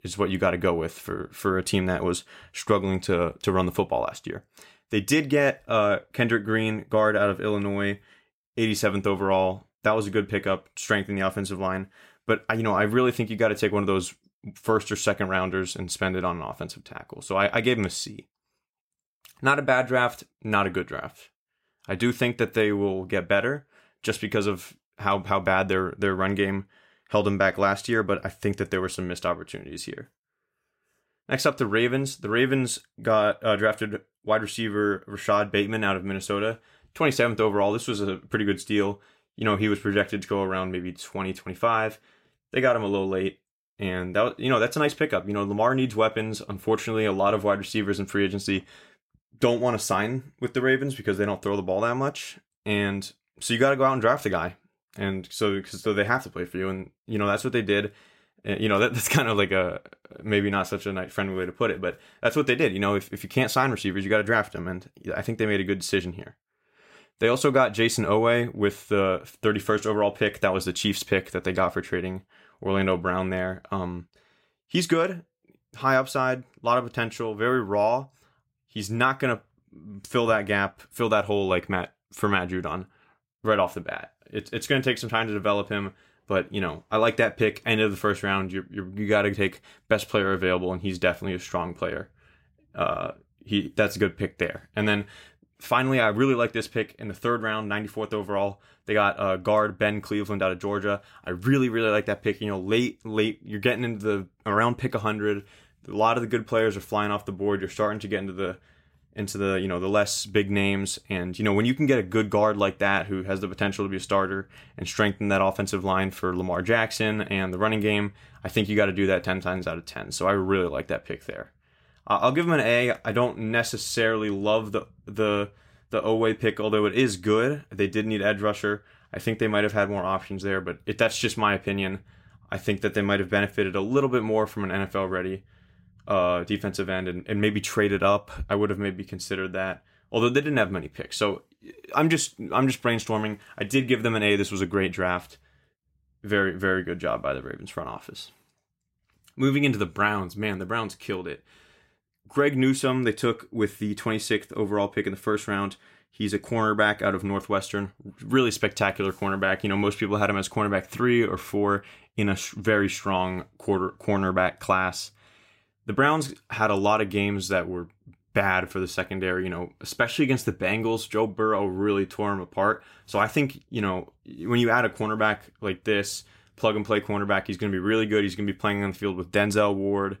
Is what you got to go with for for a team that was struggling to to run the football last year. They did get uh, Kendrick Green guard out of Illinois, eighty seventh overall. That was a good pickup, strengthen the offensive line. But you know, I really think you got to take one of those first or second rounders and spend it on an offensive tackle. So I, I gave him a C. Not a bad draft, not a good draft. I do think that they will get better just because of how how bad their their run game held him back last year but I think that there were some missed opportunities here. Next up the Ravens. The Ravens got uh, drafted wide receiver Rashad Bateman out of Minnesota, 27th overall. This was a pretty good steal. You know, he was projected to go around maybe 20-25. They got him a little late and that was, you know that's a nice pickup. You know, Lamar needs weapons. Unfortunately, a lot of wide receivers in free agency don't want to sign with the Ravens because they don't throw the ball that much and so you got to go out and draft the guy. And so, so they have to play for you. And, you know, that's what they did. You know, that, that's kind of like a, maybe not such a night nice friendly way to put it, but that's what they did. You know, if, if you can't sign receivers, you got to draft them. And I think they made a good decision here. They also got Jason Owe with the 31st overall pick. That was the chief's pick that they got for trading Orlando Brown there. Um, he's good, high upside, a lot of potential, very raw. He's not going to fill that gap, fill that hole like Matt for Matt Judon. Right off the bat, it, it's going to take some time to develop him, but you know I like that pick end of the first round. You you, you got to take best player available, and he's definitely a strong player. Uh, He that's a good pick there. And then finally, I really like this pick in the third round, ninety fourth overall. They got a uh, guard Ben Cleveland out of Georgia. I really really like that pick. You know, late late you're getting into the around pick hundred. A lot of the good players are flying off the board. You're starting to get into the. Into the you know the less big names and you know when you can get a good guard like that who has the potential to be a starter and strengthen that offensive line for Lamar Jackson and the running game I think you got to do that ten times out of ten so I really like that pick there uh, I'll give them an A I don't necessarily love the the, the O pick although it is good they did need edge rusher I think they might have had more options there but it, that's just my opinion I think that they might have benefited a little bit more from an NFL ready uh, defensive end, and, and maybe trade it up. I would have maybe considered that. Although they didn't have many picks, so I'm just I'm just brainstorming. I did give them an A. This was a great draft. Very very good job by the Ravens front office. Moving into the Browns, man, the Browns killed it. Greg Newsome, they took with the 26th overall pick in the first round. He's a cornerback out of Northwestern. Really spectacular cornerback. You know, most people had him as cornerback three or four in a sh- very strong quarter cornerback class. The Browns had a lot of games that were bad for the secondary, you know, especially against the Bengals. Joe Burrow really tore him apart. So I think, you know, when you add a cornerback like this, plug and play cornerback, he's going to be really good. He's going to be playing on the field with Denzel Ward